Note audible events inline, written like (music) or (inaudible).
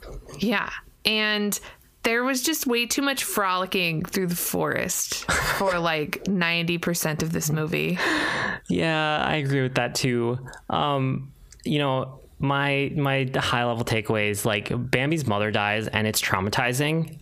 Yeah. And there was just way too much frolicking through the forest for (laughs) like ninety percent of this movie. Yeah, I agree with that too. Um, you know, my my high level takeaways like Bambi's mother dies and it's traumatizing